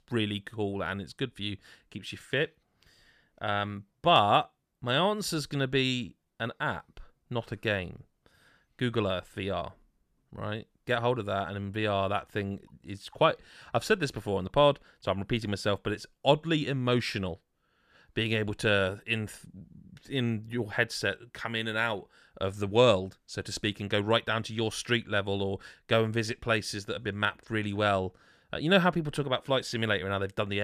really cool and it's good for you. Keeps you fit. Um, But my answer is going to be an app, not a game. Google Earth VR right get hold of that and in vr that thing is quite i've said this before on the pod so i'm repeating myself but it's oddly emotional being able to in th- in your headset come in and out of the world so to speak and go right down to your street level or go and visit places that have been mapped really well you know how people talk about flight simulator and how they've done the